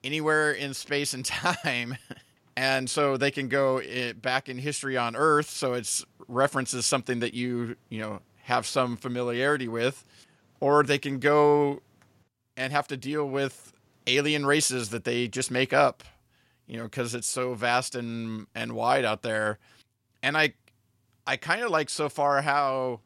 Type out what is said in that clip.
anywhere in space and time, and so they can go it, back in history on Earth. So it's references something that you you know have some familiarity with, or they can go and have to deal with alien races that they just make up you know because it's so vast and and wide out there and i i kind of like so far how